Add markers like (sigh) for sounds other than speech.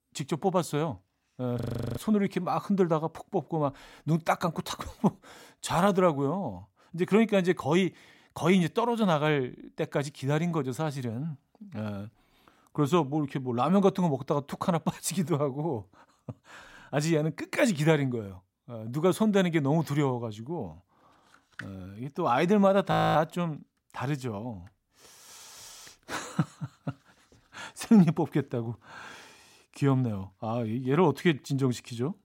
직접 뽑았어요. 손으로 이렇게 막 흔들다가 폭 뽑고 막눈딱 감고 탁하고잘 딱 하더라고요. 이제 그러니까 이제 거의, 거의 이제 떨어져 나갈 때까지 기다린 거죠, 사실은. 그래서 뭐 이렇게 뭐 라면 같은 거 먹다가 툭 하나 빠지기도 하고. 아직 얘는 끝까지 기다린 거예요. 누가 손대는 게 너무 두려워가지고, 이게 또 아이들마다 다좀 다르죠. (laughs) 생일 뽑겠다고. 귀엽네요. 아, 얘를 어떻게 진정시키죠?